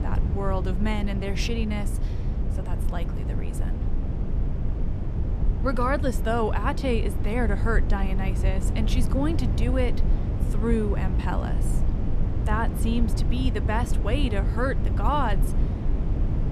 that world of men and their shittiness, so that's likely the reason. Regardless, though, Ate is there to hurt Dionysus, and she's going to do it through Ampelus. That seems to be the best way to hurt the gods